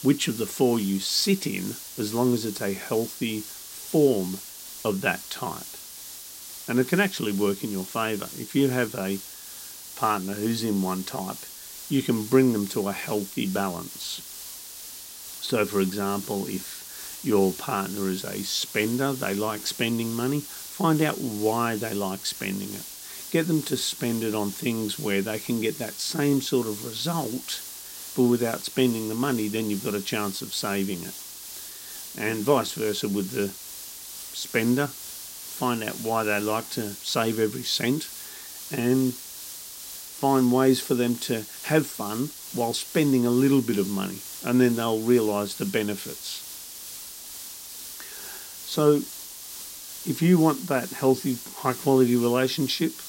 Which of the four you sit in, as long as it's a healthy form of that type. And it can actually work in your favor. If you have a partner who's in one type, you can bring them to a healthy balance. So, for example, if your partner is a spender, they like spending money, find out why they like spending it. Get them to spend it on things where they can get that same sort of result. But without spending the money, then you've got a chance of saving it. And vice versa with the spender. Find out why they like to save every cent and find ways for them to have fun while spending a little bit of money. And then they'll realize the benefits. So if you want that healthy, high quality relationship,